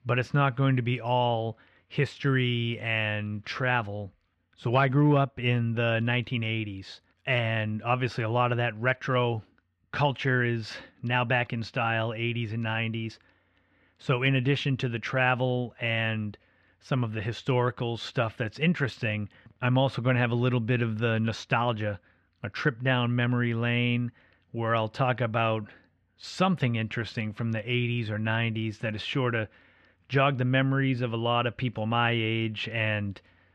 But it's not going to be all history and travel. So I grew up in the 1980s. And obviously, a lot of that retro culture is now back in style, 80s and 90s. So, in addition to the travel and some of the historical stuff that's interesting, I'm also going to have a little bit of the nostalgia, a trip down memory lane where I'll talk about something interesting from the 80s or 90s that is sure to jog the memories of a lot of people my age and